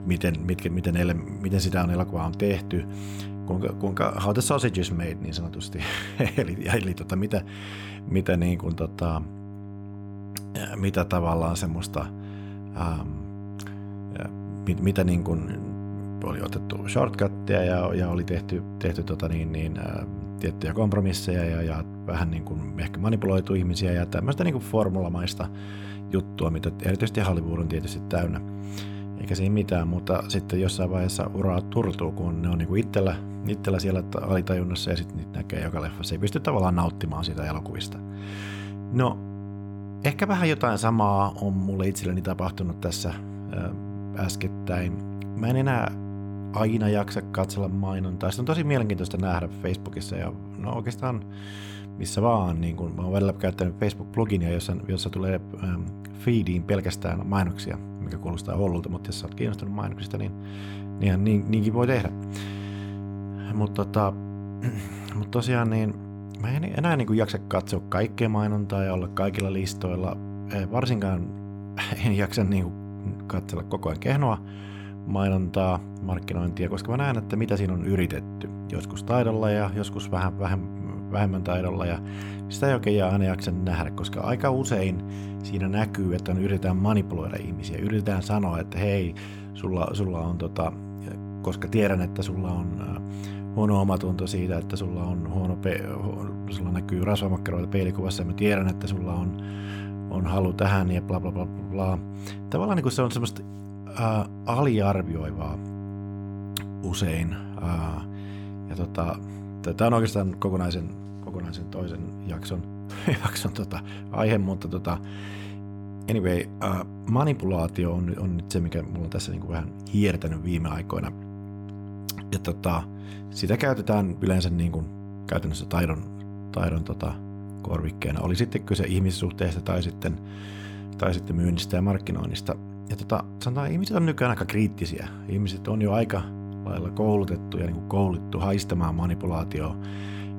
miten, mit, miten, ele, miten sitä on elokuva on tehty kuinka, kuinka, how the sausages made niin sanotusti eli, eli tota, mitä mitä, niin kuin, tota, mitä tavallaan semmoista ähm, ja, mit, mitä niin kun oli otettu shortcutteja ja, ja oli tehty, tehty tota niin, niin, ä, äh, tiettyjä kompromisseja ja, ja vähän niin kun ehkä manipuloitu ihmisiä ja tämmöistä niin kuin formulamaista juttua, mitä erityisesti Hollywood on tietysti täynnä, eikä siinä mitään, mutta sitten jossain vaiheessa uraa turtuu, kun ne on niinku itsellä, itsellä siellä alitajunnassa ja sitten niitä näkee joka se Ei pysty tavallaan nauttimaan siitä elokuvista. No, ehkä vähän jotain samaa on mulle itselleni tapahtunut tässä äskettäin. Mä en enää Aina jaksa katsella mainontaa. Se on tosi mielenkiintoista nähdä Facebookissa ja no oikeastaan missä vaan. Niin kun, mä oon välillä käyttänyt Facebook-pluginia, jossa, jossa tulee äm, feediin pelkästään mainoksia, mikä kuulostaa hollulta, mutta jos sä oot kiinnostunut mainoksista, niin, niin, niin niinkin voi tehdä. Mut tota, mutta tosiaan niin mä en enää niin jaksa katsoa kaikkea mainontaa ja olla kaikilla listoilla. Varsinkaan en jaksa niin katsella koko ajan kehnoa mainontaa, markkinointia, koska mä näen, että mitä siinä on yritetty. Joskus taidolla ja joskus vähän, vähän, vähemmän taidolla ja sitä ei oikein jää, aina jaksa nähdä, koska aika usein siinä näkyy, että on yritetään manipuloida ihmisiä, yritetään sanoa, että hei, sulla, sulla on, tota, koska tiedän, että sulla on äh, huono omatunto siitä, että sulla on huono, pe- hu- sulla näkyy rasvamakkeroita peilikuvassa ja mä tiedän, että sulla on on halu tähän ja bla bla bla, bla, bla. Tavallaan se on semmoista Uh, aliarvioivaa usein. Uh, tota, tämä on oikeastaan kokonaisen, kokonaisen toisen jakson, jakson tuota, aihe, mutta tota, anyway, uh, manipulaatio on, on, nyt se, mikä mulla on tässä niinku vähän hiertänyt viime aikoina. Ja, tota, sitä käytetään yleensä niinku käytännössä taidon, taidon tota, korvikkeena. Oli sitten kyse ihmissuhteesta tai sitten, tai sitten myynnistä ja markkinoinnista. Ja tota, sanotaan, että ihmiset on nykyään aika kriittisiä. Ihmiset on jo aika lailla koulutettu ja niin kuin kouluttu haistamaan manipulaatioa